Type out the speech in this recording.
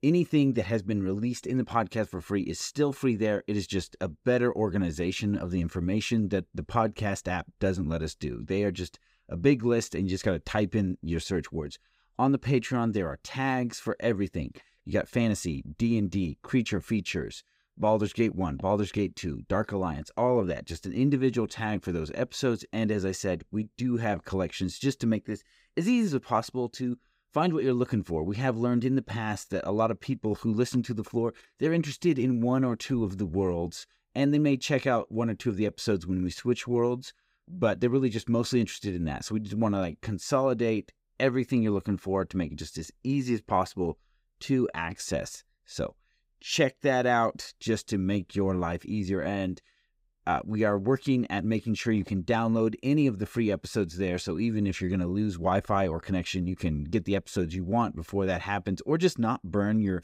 Anything that has been released in the podcast for free is still free there. It is just a better organization of the information that the podcast app doesn't let us do. They are just a big list, and you just got to type in your search words. On the Patreon, there are tags for everything you got fantasy, DD, creature features. Baldur's Gate 1, Baldur's Gate 2, Dark Alliance, all of that. Just an individual tag for those episodes. And as I said, we do have collections just to make this as easy as possible to find what you're looking for. We have learned in the past that a lot of people who listen to the floor, they're interested in one or two of the worlds. And they may check out one or two of the episodes when we switch worlds, but they're really just mostly interested in that. So we just want to like consolidate everything you're looking for to make it just as easy as possible to access. So check that out just to make your life easier and uh, we are working at making sure you can download any of the free episodes there so even if you're going to lose wi-fi or connection you can get the episodes you want before that happens or just not burn your